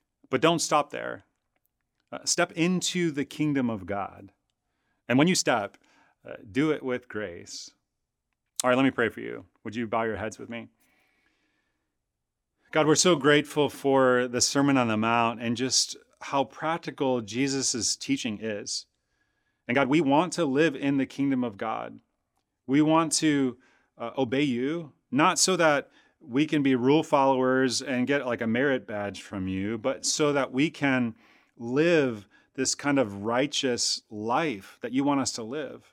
But don't stop there. Uh, step into the kingdom of God. And when you step, uh, do it with grace. All right, let me pray for you. Would you bow your heads with me? God, we're so grateful for the Sermon on the Mount and just how practical Jesus' teaching is. And God, we want to live in the kingdom of God. We want to uh, obey you, not so that we can be rule followers and get like a merit badge from you, but so that we can live this kind of righteous life that you want us to live,